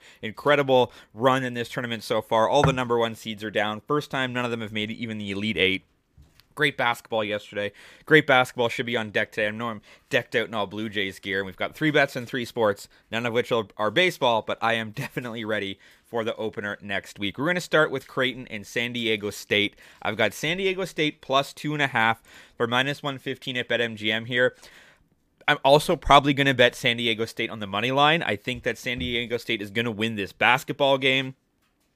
incredible run in this tournament so far. All the number one seeds are down. First time, none of them have made it even the elite eight. Great basketball yesterday. Great basketball should be on deck today. I know i decked out in all Blue Jays gear, and we've got three bets and three sports, none of which are baseball. But I am definitely ready for the opener next week. We're going to start with Creighton and San Diego State. I've got San Diego State plus two and a half for minus one fifteen at BetMGM here. I'm also probably going to bet San Diego State on the money line. I think that San Diego State is going to win this basketball game.